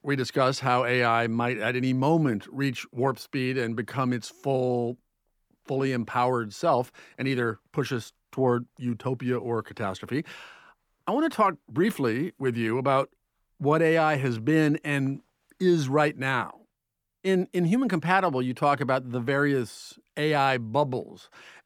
we discuss how AI might at any moment reach warp speed and become its full, fully empowered self and either push us toward utopia or catastrophe, I want to talk briefly with you about what AI has been and. Is right now, in in Human Compatible, you talk about the various AI bubbles,